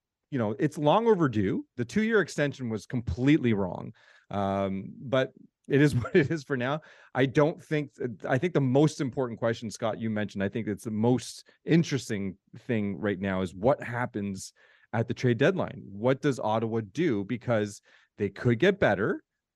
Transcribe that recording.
you know, it's long overdue. The two year extension was completely wrong. Um, but it is what it is for now. I don't think, I think the most important question, Scott, you mentioned, I think it's the most interesting thing right now is what happens at the trade deadline? What does Ottawa do? Because they could get better